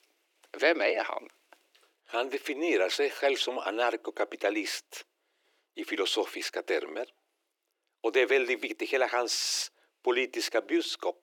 Vem är han? Han definierar sig själv som anarkokapitalist i filosofiska termer. Och det är väldigt viktigt, hela hans politiska budskap